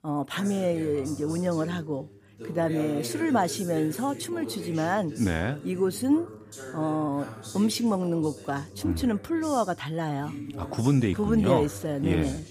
어, 밤에 이제 운영을 하고, 그 다음에 술을 마시면서 춤을 추지만, 네. 이곳은 어, 음식 먹는 곳과 춤추는 음. 플로어가 달라요. 아 구분돼 있군요. 구분되어 있어요. 네. 예.